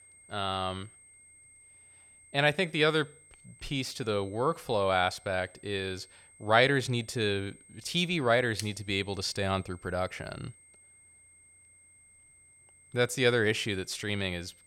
and I think the other piece to the workflow aspect is writers need to TV writers need to be able to stay on through production that's the other issue that streaming is